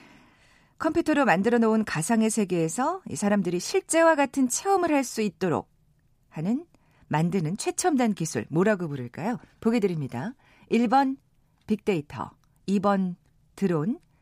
컴퓨터로 만들어 놓은 가상의 세계에서 이 사람들이 실제와 같은 체험을 할수 있도록 하는 만드는 최첨단 기술. 뭐라고 부를까요? 보게 립니다 1번 빅데이터 2번 드론